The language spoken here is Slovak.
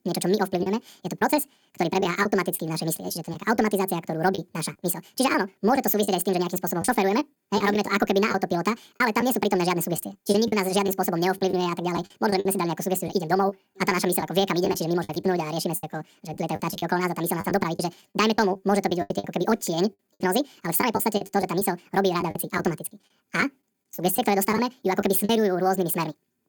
niečo, čo my ovplyvňujeme, je to proces, ktorý prebieha automaticky v našej mysli. Čiže je to nejaká automatizácia, ktorú robí naša mysl. Čiže áno, môže to súvisieť aj s tým, že nejakým spôsobom šoferujeme. Hej, a robíme to ako keby na autopilota, ale tam nie sú prítomné žiadne sugestie. Čiže nikto nás žiadnym spôsobom neovplyvňuje a tak ďalej. Možno, že my sme si dali nejakú sugestiu, že idem domov a tá naša myseľ ako vie, kam ideme, čiže my môžeme vypnúť a riešime si, ako, že letajú vtáčiky okolo nás a tá myseľ nás tam dopraví. Čiže dajme tomu, môže to byť určitý ako keby odtieň hypnozy, ale v samej podstate je to, to, že tá myseľ robí rada veci automaticky. A sugestie, ktoré dostávame, ju ako keby smerujú rôznymi smermi.